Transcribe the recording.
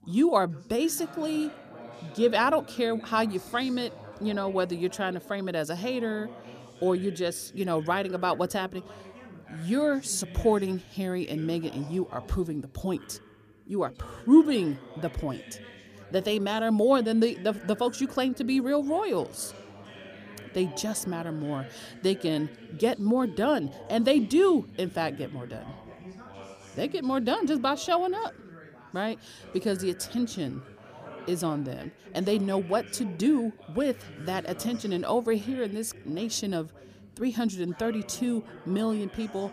you are basically give I don't care how you frame it you know whether you're trying to frame it as a hater or you're just you know writing about what's happening you're supporting Harry and Meghan and you are proving the point you are proving the point that they matter more than the, the the folks you claim to be real royals. They just matter more. They can get more done. And they do, in fact, get more done. They get more done just by showing up, right? Because the attention is on them and they know what to do with that attention. And over here in this nation of 332 million people,